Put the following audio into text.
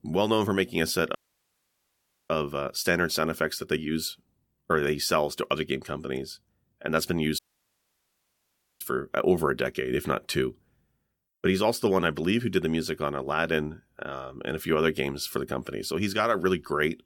well known for making a set of uh, standard sound effects that they use or that he sells to other game companies and that's been used for over a decade if not two but he's also the one i believe who did the music on aladdin um, and a few other games for the company so he's got a really great